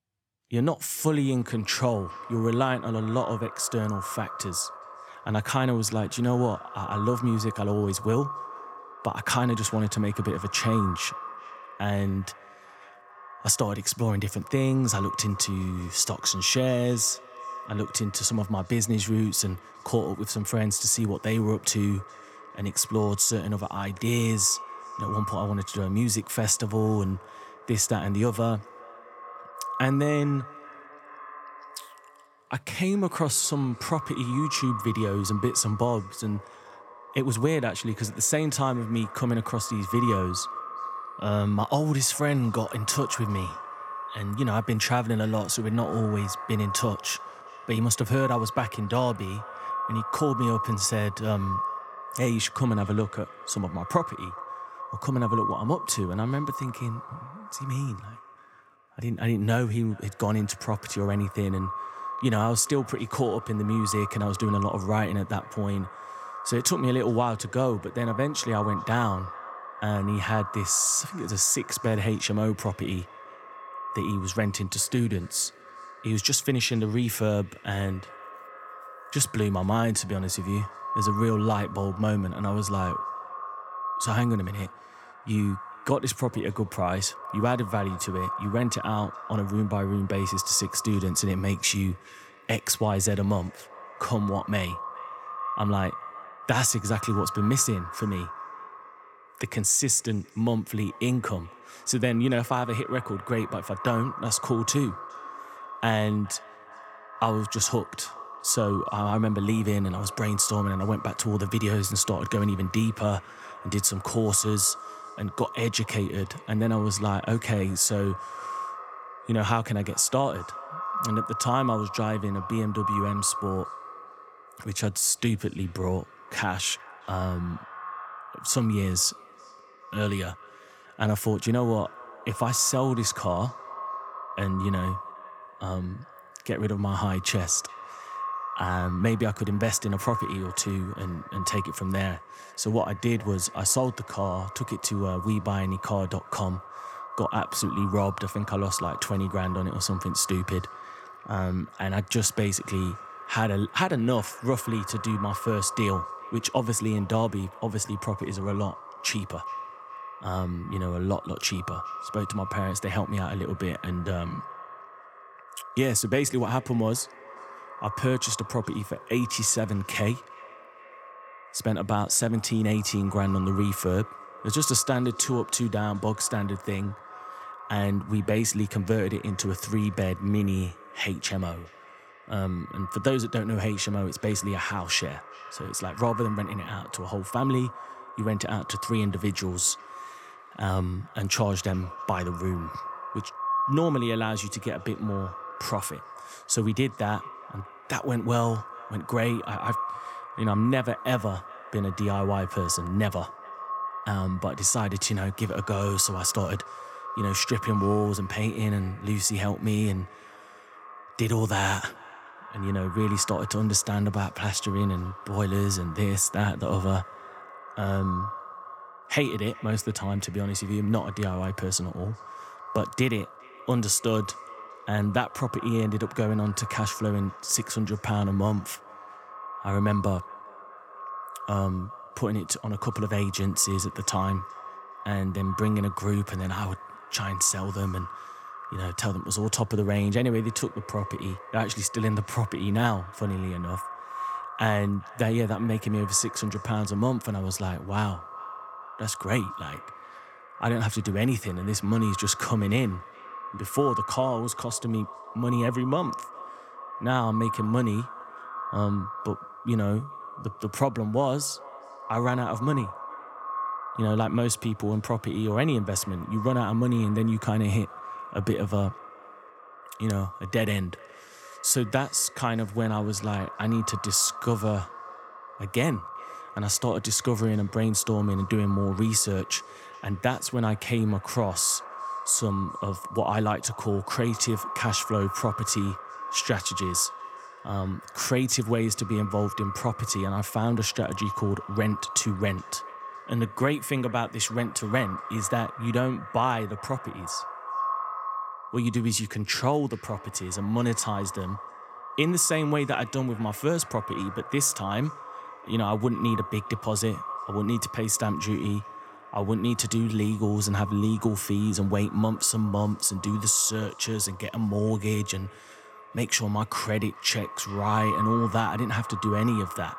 you're not fully in control. You're reliant on a lot of external factors. And I kind of was like, you know what? I, I love music, I always will. But I kind of just wanted to make a bit of a change. And I started exploring different things, I looked into stocks and shares. I looked into some of my business routes and caught up with some friends to see what they were up to and explored certain other ideas. you know at one point I wanted to do a music festival and this that and the other. And then I came across some property YouTube videos and bits and bobs and it was weird actually because at the same time of me coming across these videos, um, my oldest friend got in touch with me. and you know I've been traveling a lot so we'd not always been in touch. But he must have heard I was back in Derby and he called me up and said, um, hey, you should come and have a look at some of my property. Or come and have a look what I'm up to. And I remember thinking, what does he mean? Like, I didn't I didn't know he had gone into property or anything. And, you know, I was still pretty caught up in the music and I was doing a lot of writing at that point. So it took me a little while to go, but then eventually I went down and he had this, I think it was a six-bed HMO property that he was renting to students. He was just finishing the refurb and just blew my mind, to be honest with you. It was a real light bulb moment. And I was like, So hang on a minute. You got this property at a good price, you added value to it, you rent it out on a room by room basis to six students, and it makes you XYZ a month, come what may. I'm like, that's exactly what's been missing for me. The consistent monthly income. So then, you know, if I have a hit record, great, but if I don't, that's cool too and i was just hooked so i remember leaving and i was brainstorming and i went back to all the videos and started going even deeper and did some courses and got educated and then i was like okay so you know how can i get started and at the time i was driving a bmw m sport which i'd stupidly brought cash um some years earlier and i thought you know what if i sell this car and you know um get rid of my high chest and um, maybe i could invest in a property or two and and take it from there so what i did was i sold the car took it to uh webuyanycar.com got absolutely robbed i think i lost like 20 grand on it or something stupid um and i just basically had a had enough roughly to do my first deal which obviously in derby obviously properties are a lot cheaper um you know a lot lot cheaper spoke to my parents they helped me out a little bit and um yeah, so basically, what happened was I purchased a property for 87K, spent about 17, 18 grand on the refurb. It's just a standard two up, two down, bog standard thing. And we basically converted it into a three bed mini HMO. Um, and for those that don't know HMO, it's basically a house share. So it's like rather than renting it out to a whole family, you rent it out to three individuals um, and charge them by the room, which normally allows you to get a bit more profit so we did that and that went well went great I, i've you know i've never ever been a diy person never um but decided to you know give it a go so i started you know stripping walls and painting and lucy helped me and did all that and you know really started to understand about plastering and boilers and this that the other um, hated it most of the time to be honest with you I'm not a diy person at all but did it understood and that property ended up going on to cash flow in six hundred pound a month. I remember um, putting it on a couple of agencies at the time, and then bringing a group, and then I would try and sell them, and you know tell them it was all top of the range. Anyway, they took the property. They're actually still in the property now, funnily enough. And they, yeah, that making me over six hundred pounds a month, and I was like, wow, that's great. Like I don't have to do anything, and this money is just coming in before the car was costing me money every month now i'm making money um, but you know the, the problem was i ran out of money you know like most people in property or any investment you run out of money and then you kind of hit a bit of a you know a dead end so that's kind of when i was like i need to discover again and i started discovering and brainstorming and doing more research and that's when i came across some of what I like to call creative cash flow property strategies, um, creative ways to be involved in property. And I found a strategy called rent to rent. And the great thing about this rent to rent is that you don't buy the properties. What you do is you control the properties and monetize them in the same way that I'd done with my first property, but this time, you know, I wouldn't need a big deposit, I wouldn't need to pay stamp duty. I wouldn't need to do legals and have legal fees and wait months and months and do the searches and get a mortgage and make sure my credit checks right and all that I didn't have to do any of that.